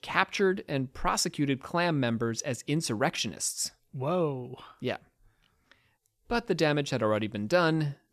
captured and prosecuted Klan members as insurrectionists. Whoa. Yeah. But the damage had already been done.